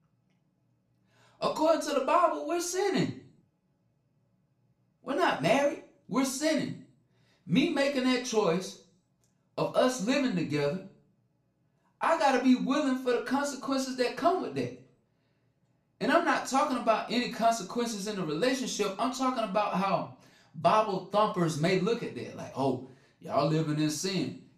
According to the Bible, we're sinning. We're not married. We're sinning. Me making that choice of us living together, I gotta be willing for the consequences that come with that. And I'm not talking about any consequences in the relationship, I'm talking about how Bible thumpers may look at that like, oh, y'all living in sin.